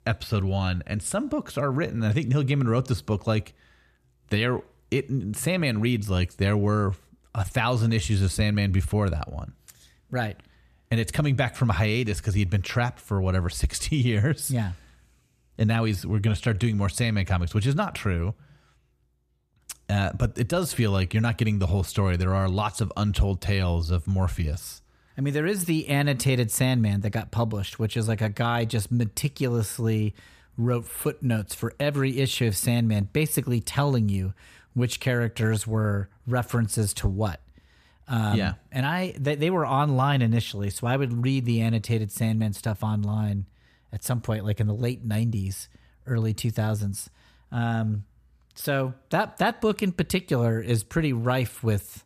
episode one. And some books are written. I think Neil Gaiman wrote this book like there, it Sandman reads like there were a thousand issues of Sandman before that one. Right. And it's coming back from a hiatus because he had been trapped for whatever 60 years. Yeah. And now he's, we're going to start doing more Sandman comics, which is not true. Uh, but it does feel like you're not getting the whole story. There are lots of untold tales of Morpheus. I mean, there is the annotated Sandman that got published, which is like a guy just meticulously wrote footnotes for every issue of Sandman, basically telling you which characters were references to what. Um, yeah. And I they, they were online initially. So I would read the annotated Sandman stuff online at some point, like in the late 90s, early 2000s. Um, so that that book in particular is pretty rife with